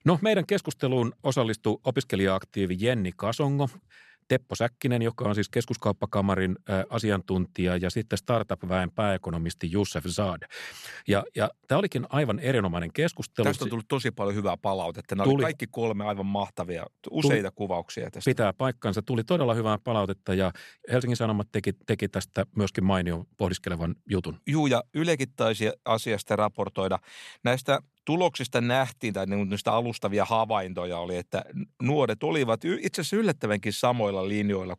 No, meidän keskusteluun osallistuu opiskelija-aktiivi Jenni Kasongo. Teppo Säkkinen, joka on siis keskuskauppakamarin asiantuntija, ja sitten startup-väen pääekonomisti Jussef Saad. Ja, ja tämä olikin aivan erinomainen keskustelu. Tästä on tullut tosi paljon hyvää palautetta. Nämä tuli, oli kaikki kolme aivan mahtavia, useita tuli, kuvauksia tästä. Pitää paikkaansa. Tuli todella hyvää palautetta, ja Helsingin Sanomat teki, teki tästä myöskin mainio pohdiskelevan jutun. Joo, ja Ylekin taisi asiasta raportoida näistä tuloksista nähtiin tai niistä alustavia havaintoja oli, että nuoret olivat itse asiassa yllättävänkin samoilla linjoilla